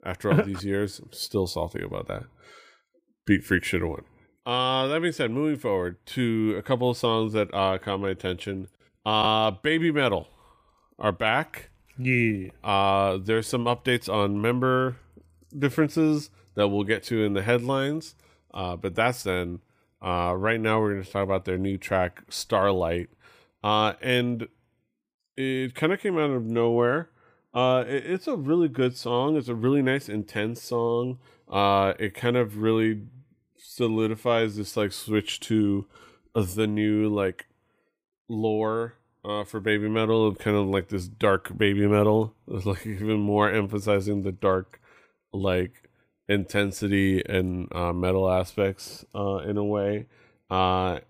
after all these years, I'm still salty about that. Beat Freaks should have won. Uh, that being said, moving forward to a couple of songs that uh, caught my attention. Uh Baby Metal are back. Yeah. Uh there's some updates on member differences that we'll get to in the headlines. Uh but that's then. Uh right now we're going to talk about their new track Starlight. Uh and it kind of came out of nowhere. Uh it, it's a really good song. It's a really nice intense song. Uh it kind of really solidifies this like switch to the new like Lore uh, for baby metal, kind of like this dark baby metal, like even more emphasizing the dark, like intensity and uh, metal aspects uh, in a way. Uh,